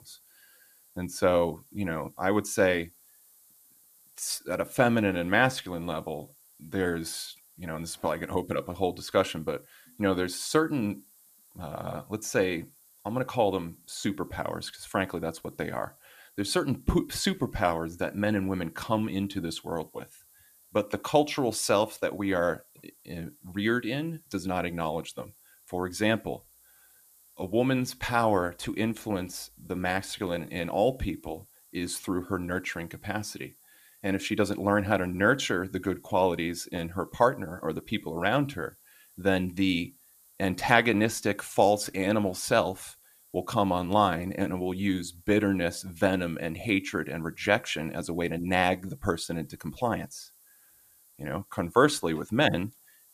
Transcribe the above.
and so, you know, I would say at a feminine and masculine level, there's, you know, and this is probably going to open up a whole discussion, but, you know, there's certain, uh, let's say, I'm going to call them superpowers, because frankly, that's what they are. There's certain superpowers that men and women come into this world with, but the cultural self that we are reared in does not acknowledge them. For example, a woman's power to influence the masculine in all people is through her nurturing capacity and if she doesn't learn how to nurture the good qualities in her partner or the people around her then the antagonistic false animal self will come online and will use bitterness venom and hatred and rejection as a way to nag the person into compliance you know conversely with men